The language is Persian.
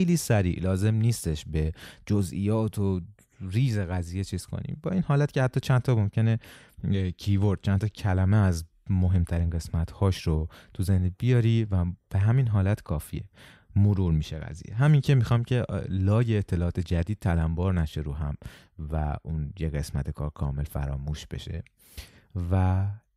سریع لازم نیستش به جزئیات و ریز قضیه چیز کنیم با این حالت که حتی چند تا ممکنه کیورد چند تا کلمه از مهمترین قسمت هاش رو تو زنده بیاری و به همین حالت کافیه مرور میشه قضیه همین که میخوام که لای اطلاعات جدید تلمبار نشه رو هم و اون یه قسمت کار کامل فراموش بشه و